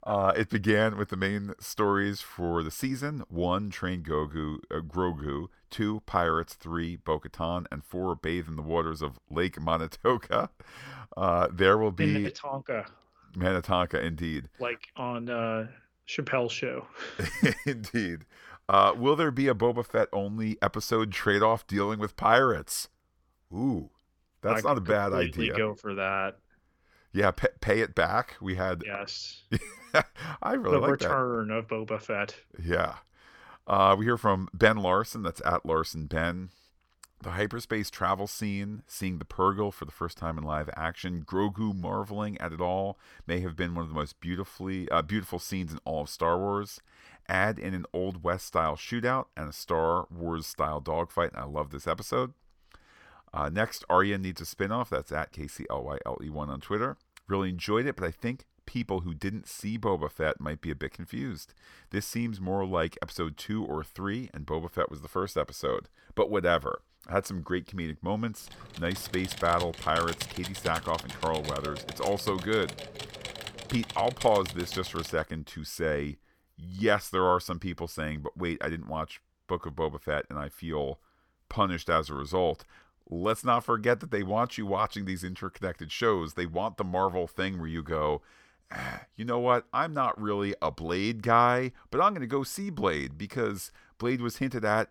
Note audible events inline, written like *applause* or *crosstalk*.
Uh, it began with the main stories for the season one train gogu uh, grogu two pirates three bokatan and four bathe in the waters of lake manitoka uh, there will be in manitanka Manitonka, indeed like on uh Chappelle's show *laughs* indeed uh will there be a boba fett only episode trade-off dealing with pirates Ooh, that's I not a bad idea go for that yeah, pay, pay it back. We had yes, yeah, I really like the return that. of Boba Fett. Yeah, uh, we hear from Ben Larson. That's at Larson Ben. The hyperspace travel scene, seeing the Purgle for the first time in live action. Grogu marveling at it all may have been one of the most beautifully uh, beautiful scenes in all of Star Wars. Add in an old west style shootout and a Star Wars style dogfight, and I love this episode. Uh, next, Arya needs a off. That's at K C L Y L E one on Twitter. Really enjoyed it, but I think people who didn't see Boba Fett might be a bit confused. This seems more like episode two or three, and Boba Fett was the first episode. But whatever. I had some great comedic moments, nice space battle, pirates, Katie Sackhoff, and Carl Weathers. It's all so good. Pete, I'll pause this just for a second to say yes, there are some people saying, but wait, I didn't watch Book of Boba Fett and I feel punished as a result. Let's not forget that they want you watching these interconnected shows. They want the Marvel thing where you go, ah, you know what? I'm not really a Blade guy, but I'm going to go see Blade because Blade was hinted at